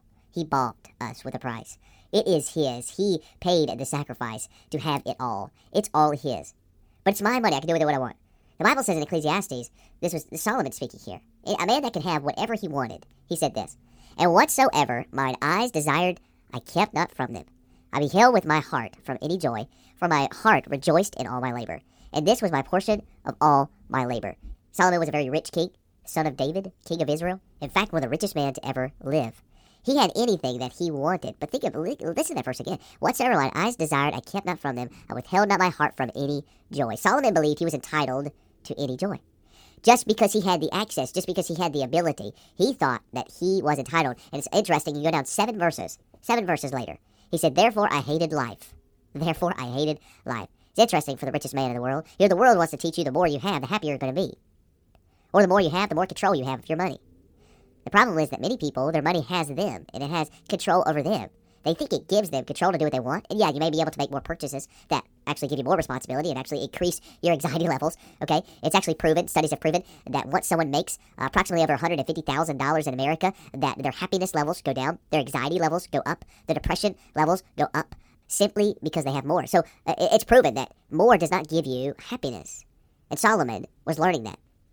He bought us with a price. It is his. He paid the sacrifice to have it all. It's all his. But it's my money. I can do with it what I want. The Bible says in Ecclesiastes, this was Solomon speaking here. A man that could have whatever he wanted, he said this. And whatsoever mine eyes desired, I kept not from them. I beheld with my heart from any joy, for my heart rejoiced in all my labor. And this was my portion of all my labor. Solomon was a very rich king, son of David, king of Israel, in fact, one of the richest men to ever live. He had anything that he wanted. But think of, listen to that verse again. Whatsoever my eyes desired, I kept not from them. I withheld not my heart from any joy. Solomon believed he was entitled to any joy. Just because he had the access, just because he had the ability, he thought that he was entitled. And it's interesting, you go down seven verses, seven verses later. He said, Therefore I hated life. Therefore, I hated life. It's interesting for the richest man in the world. Here, the world wants to teach you the more you have, the happier you're going to be. Or the more you have, the more control you have of your money. The problem is that many people, their money has them and it has control over them. They think it gives them control to do what they want. And yeah, you may be able to make more purchases that actually give you more responsibility and actually increase your anxiety levels. Okay, it's actually proven, studies have proven that once someone makes uh, approximately over $150,000 in America, that their happiness levels go down, their anxiety levels go up, their depression levels go up simply because they have more. So, uh, it's proven that more does not give you happiness. And Solomon was learning that